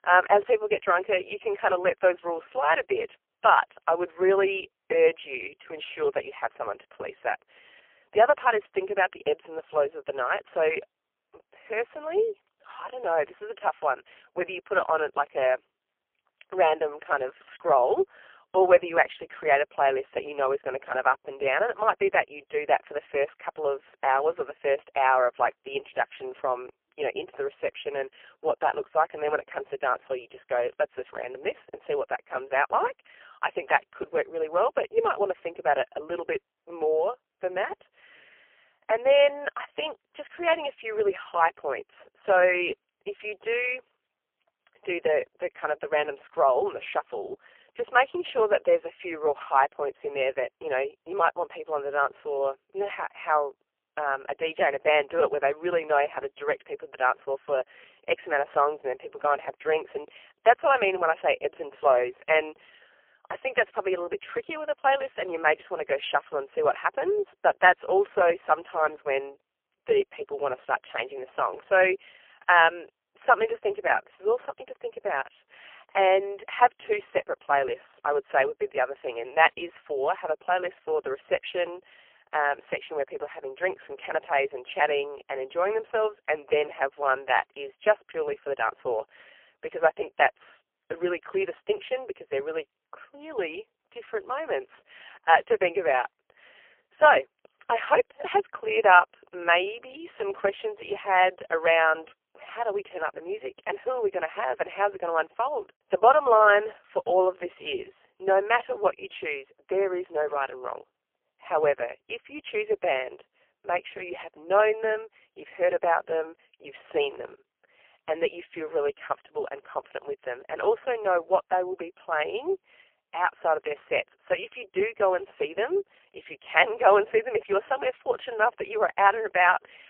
Um, as people get drunker, you can kind of let those rules slide a bit, but I would really urge you to ensure that you have someone to police that. The other part is think about the ebbs and the flows of the night. So, personally, oh, I don't know, this is a tough one, whether you put it on it like a random kind of scroll. Or whether you actually create a playlist that you know is going to kind of up and down. And it might be that you do that for the first couple of hours or the first hour of like the introduction from, you know, into the reception and what that looks like. And then when it comes to the dance floor, you just go, let's just random this and see what that comes out like. I think that could work really well, but you might want to think about it a little bit more than that. And then I think just creating a few really high points. So if you do do the the kind of the random scroll and the shuffle just making sure that there's a few real high points in there that you know you might want people on the dance floor you know how, how um, a DJ and a band do it where they really know how to direct people to the dance floor for x amount of songs and then people go and have drinks and that's what I mean when I say ebbs and flows and I think that's probably a little bit trickier with a playlist and you may just want to go shuffle and see what happens but that's also sometimes when the people want to start changing the song so um Something to think about. This is all something to think about. And have two separate playlists, I would say, would be the other thing. And that is for have a playlist for the reception um, section where people are having drinks and canapes and chatting and enjoying themselves, and then have one that is just purely for the dance floor. Because I think that's a really clear distinction because they're really clearly different moments uh, to think about. So I hope that has cleared up maybe some questions that you had around. How do we turn up the music and who are we going to have and how's it going to unfold? The bottom line for all of this is no matter what you choose, there is no right and wrong. However, if you choose a band, make sure you have known them, you've heard about them, you've seen them, and that you feel really comfortable and confident with them, and also know what they will be playing. Outside of their sets. So if you do go and see them, if you can go and see them, if you are somewhere fortunate enough that you are out and about